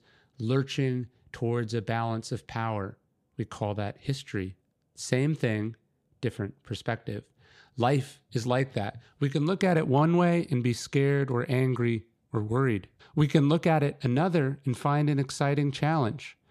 lurching towards a balance of power. We call that history. Same thing, different perspective. Life is like that. We can look at it one way and be scared or angry or worried. We can look at it another and find an exciting challenge.